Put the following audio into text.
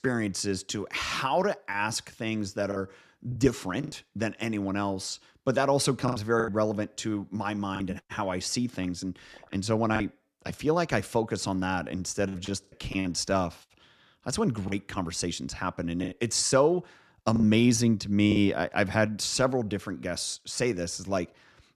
to how to ask things that are different than anyone else. But that also comes very relevant to my mind and how I see things. And, and so when I, I feel like I focus on that instead of just the canned stuff, that's when great conversations happen. And it, it's so amazing to me. I, I've had several different guests say this is like.